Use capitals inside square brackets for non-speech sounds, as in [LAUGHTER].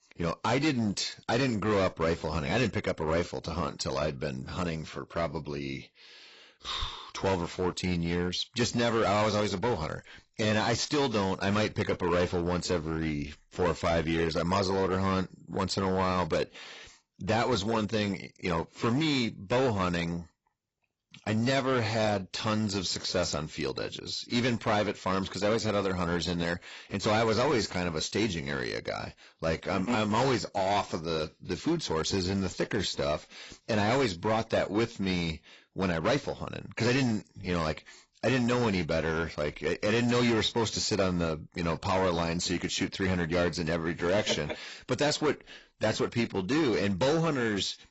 you know, I didn't. I didn't grow up rifle hunting. I didn't pick up a rifle to hunt until I'd been hunting for probably twelve or fourteen years. Just never. I was always a bow hunter, and I still don't. I might pick up a rifle once every four or five years. I muzzleloader hunt once in a while, but that was one thing. You know, for me, bow hunting. I never had tons of success on field edges, even private farms, because I always had other hunters in there. And so I was always kind of a staging area guy. Like I'm mm-hmm. I'm always off of the the food sources and the thicker stuff. And I always brought that with me when I rifle hunted. Cause I didn't, you know, like I didn't know any better. Like I didn't know you were supposed to sit on the you know power line so you could shoot three hundred yards in every direction. [LAUGHS] But that's what that's what people do. And bow hunters,